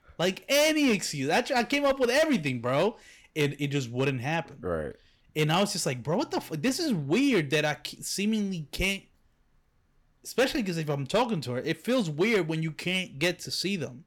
like any excuse. I, I came up with everything, bro. And it just wouldn't happen. Right. And I was just like, bro, what the fuck? This is weird that I seemingly can't, especially cause if I'm talking to her, it feels weird when you can't get to see them.